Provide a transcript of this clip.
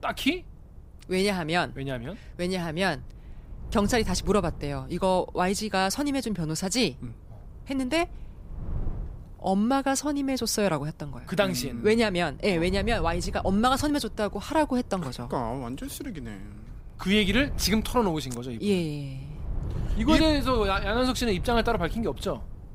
왜냐하면 왜냐하면 왜냐하면 경찰이 다시 물어봤대요. 이거 YG가 선임해준 변호사지? 음. 했는데 엄마가 선임해줬어요라고 했던 거요그당시 왜냐하면 예, 음. 네, 어? 왜냐하면 YG가 엄마가 선임해줬다고 하라고 했던 그러니까, 거죠. 그러니까 완전 쓰레기네. 그 얘기를 지금 털어놓으신 거죠, 이 예. 이거에서 야원석 예. 씨는 입장을 따로 밝힌 게 없죠?